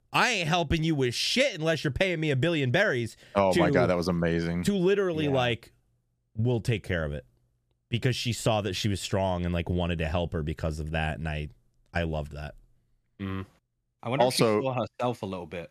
I ain't helping you with shit unless you're paying me a billion berries. Oh to, my god, that was amazing! To literally yeah. like, we'll take care of it because she saw that she was strong and like wanted to help her because of that, and I, I loved that. Mm. I wonder also, if she saw herself a little bit